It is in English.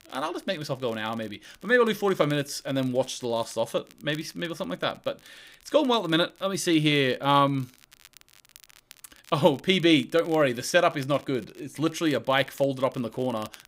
and I'll just make myself go an hour maybe. But maybe I'll do forty five minutes and then watch the last off it. Maybe maybe something like that. But it's going well at the minute. Let me see here. Um. Oh, PB, don't worry. The setup is not good. It's literally a bike folded up in the corner